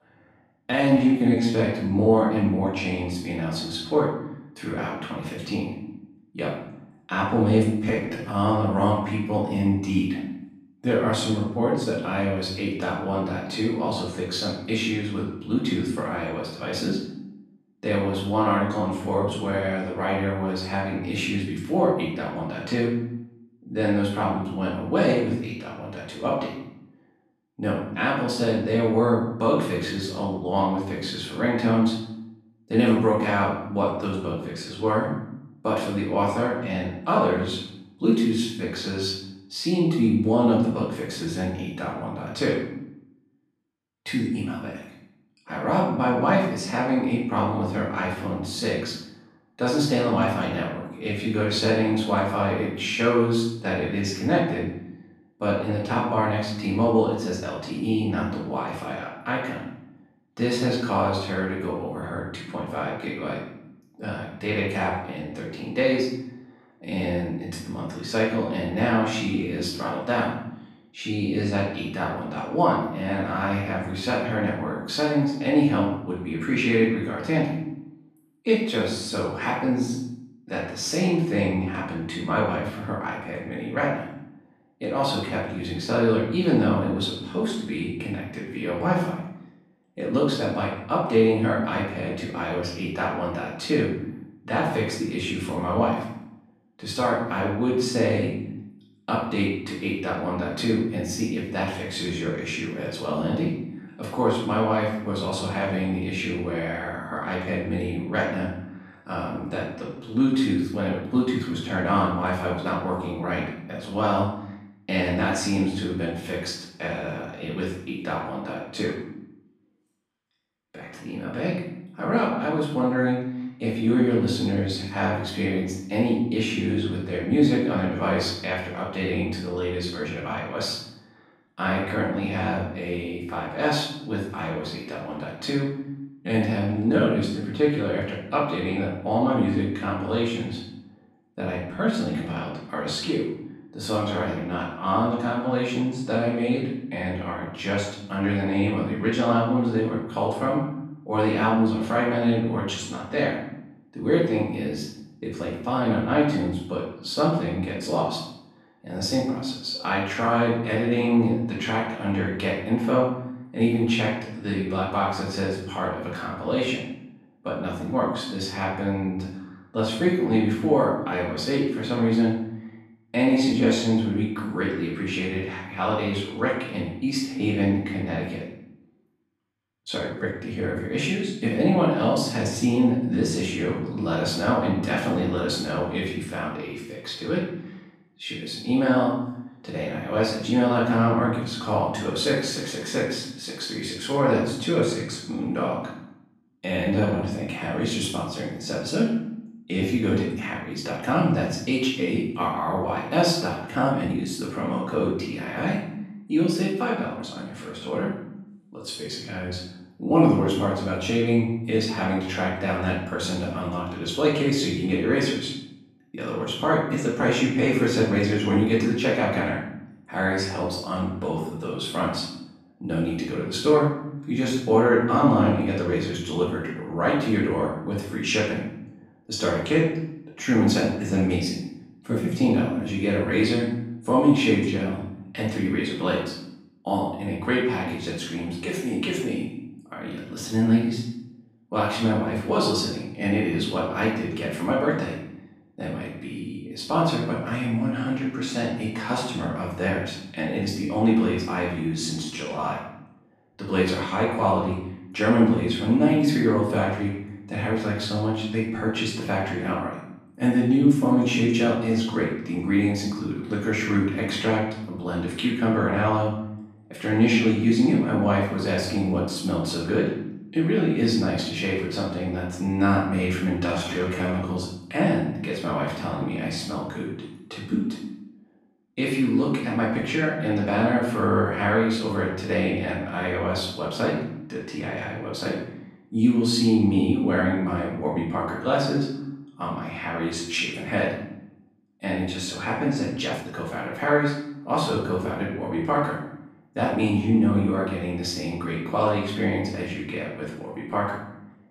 and you can expect more and more chains to be announcing support throughout 2015 yep Apple may have picked on the wrong people indeed there are some reports that ios 8.1.2 also fixed some issues with Bluetooth for iOS devices. there was one article in Forbes where the writer was having issues before 8.1.2 then those problems went away with 8.1.2 update. Note, Apple said there were bug fixes along with fixes for ringtones. They never broke out what those bug fixes were, but for the author and others, Bluetooth fixes seemed to be one of the bug fixes in 8.1.2. To the email bag Hi, Rob, my wife is having a problem with her iPhone 6. Doesn't stay on the Wi Fi network. If you go to settings, Wi Fi, it shows that it is connected, but in the top bar next to T Mobile, it says LTE, not the Wi Fi icon. This has caused her to go over her 2.5 gigabyte uh, data cap in 13 days and into the monthly cycle. And now she is throttled down. She is at 8.1.1 and I have reset her network settings. Any help would be appreciated. Regards, Andy. It just so happens that the same thing happened to my wife for her iPad mini Retina. It also kept using cellular, even though it was supposed to be connected via Wi Fi. It looks that by updating her iPad to iOS 8.1.2, that fixed the issue for my wife. To start, I would say update to 8.1.2 and see if that fixes your issue as well, Andy. Of course, my wife was also having the issue where her iPad mini retina, um, that the Bluetooth when it Bluetooth was turned on, Wi-Fi was not working right as well, and that seems to have been fixed uh, with 8.1.2. Back to the email bag. Hi, Rob. I was wondering if you or your listeners have experienced any issues with their music on their device after updating to the latest version of iOS. I currently have a 5S with iOS 8.1.2 and have noticed in particular after updating that all my music compilations that I personally compiled are askew. The songs are either not on the compilations that I made and are just under the name of the original albums they were called from, or the albums are fragmented or just not there. The weird thing is they play fine on iTunes, but something gets lost and the sync process i tried editing the track under get info and even checked the black box that says part of a compilation but nothing works this happened less frequently before ios 8 for some reason any suggestions would be greatly appreciated happy holidays rick in east haven connecticut sorry rick to hear of your issues if anyone else has seen this issue let us know and definitely let us know if you found a fix to it Shoot us an email today in iOS at gmail.com or give us a call 206 666 6364. That's 206 moon Moondog. And I want to thank Harry's for sponsoring this episode. If you go to harry's.com, that's H A R R Y S dot com, and use the promo code T I I, you'll save $5 on your first order. Let's face it, guys, one of the worst parts about shaving is having to track down that person to unlock the display case so you can get your razors. The other worst part is the price you pay for said razors when you get to the checkout counter. Harry's helps on both of those fronts. No need to go to the store, you just order it online and get the razors delivered right to your door with free shipping. The starter kit, the Truman set is amazing. For $15, you get a razor, foaming shave gel, and three razor blades, all in a great package that screams "give me, give me." Are you listening, ladies? Well, actually my wife was listening, and it is what I did get for my birthday. They might be a sponsor, but I am 100% a customer of theirs, and it is the only blades I have used since July. The blades are high quality German blades from a 93 year old factory that Harry's liked so much, they purchased the factory outright. And the new foaming shave gel is great. The ingredients include licorice root extract, a blend of cucumber, and aloe. After initially using it, my wife was asking what smelled so good. It really is nice to shave with something that's not made from industrial chemicals and gets my wife telling me I smell good to boot. If you look at my picture in the banner for Harry's over at today and iOS website, the TII website, you will see me wearing my Warby Parker glasses on my Harry's shaven head. And it just so happens that Jeff, the co founder of Harry's, also co founded Warby Parker. That means you know you are getting the same great quality experience as you get with Warby Parker.